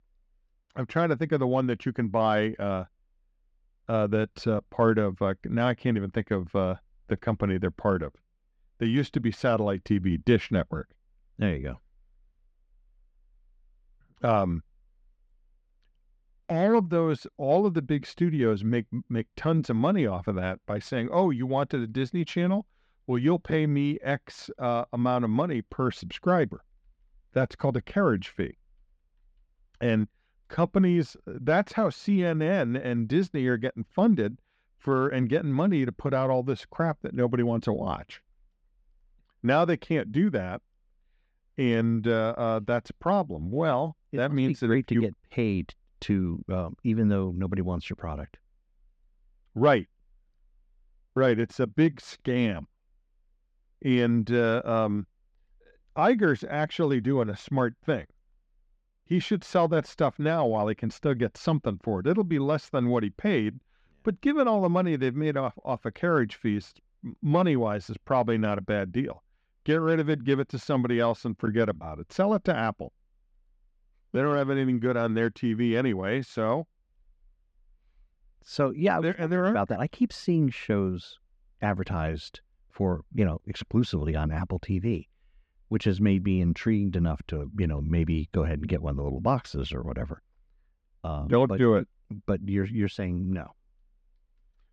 I'm trying to think of the one that you can buy, uh, uh, that's uh, part of, uh, now I can't even think of, uh, the company they're part of. They used to be Satellite TV Dish Network. There you go. Um, all of those all of the big studios make make tons of money off of that by saying oh you wanted a disney channel well you'll pay me x uh, amount of money per subscriber that's called a carriage fee and companies that's how cnn and disney are getting funded for and getting money to put out all this crap that nobody wants to watch now they can't do that and uh, uh, that's a problem well it that means it's great that if to you, get paid to, um, even though nobody wants your product, right, right, it's a big scam. And uh, um, Iger's actually doing a smart thing. He should sell that stuff now while he can still get something for it. It'll be less than what he paid, but given all the money they've made off off a carriage feast, m- money wise, is probably not a bad deal. Get rid of it, give it to somebody else, and forget about it. Sell it to Apple they don't have anything good on their tv anyway so so yeah there, and there about aren't. that i keep seeing shows advertised for you know exclusively on apple tv which has made me intrigued enough to you know maybe go ahead and get one of the little boxes or whatever um, don't but, do it but you're you're saying no